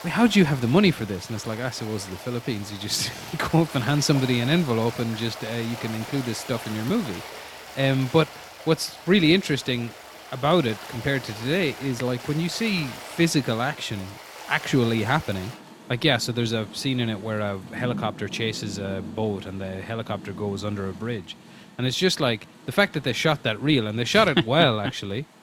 Well, How do you have the money for this? And it's like I suppose the Philippines, you just go off and hand somebody an envelope and just uh, you can include this stuff in your movie. Um, but what's really interesting. About it compared to today is like when you see physical action actually happening. Like yeah, so there's a scene in it where a helicopter chases a boat, and the helicopter goes under a bridge, and it's just like the fact that they shot that reel and they shot it well. actually,